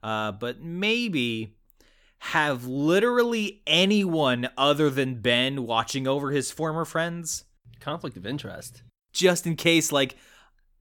but maybe have literally anyone other than ben watching over his former friends conflict of interest just in case like